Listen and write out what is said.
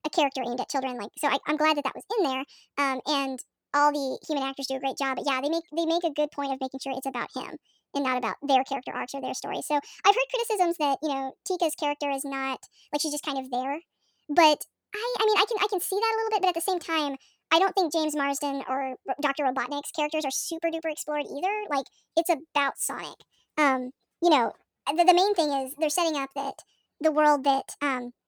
a character aimed at children. Like so, I I'm glad that that was in there, um, and all the human actors do a great job but yeah they make they make a good point of making sure it's about him and not about their character arcs or their stories so i've heard criticisms that you know tika's character is not like she's just kind of there but i i mean i can i can see that a little bit but at the same time i don't think james marsden or R- dr robotnik's characters are super duper explored either like it's about sonic um you know the the main thing is they're setting up that the world that um